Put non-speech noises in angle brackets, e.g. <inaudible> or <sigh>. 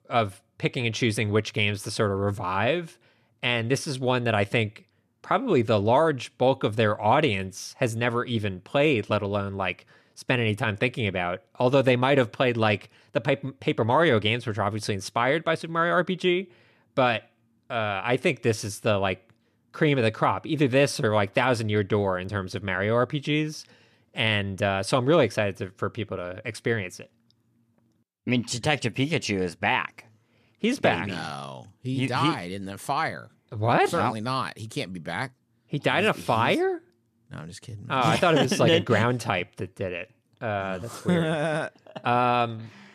of picking and choosing which games to sort of revive and this is one that I think Probably the large bulk of their audience has never even played, let alone like spent any time thinking about. It. Although they might have played like the pa- Paper Mario games, which are obviously inspired by Super Mario RPG. But uh, I think this is the like cream of the crop, either this or like Thousand Year Door in terms of Mario RPGs. And uh, so I'm really excited to, for people to experience it. I mean, Detective Pikachu is back. He's Baby. back. No, he, he died he, in the fire. What? Certainly I'll... not. He can't be back. He died he in was, a fire. Was... No, I'm just kidding. Oh, I thought it was like <laughs> a ground type that did it. Uh, that's <laughs> weird. Um,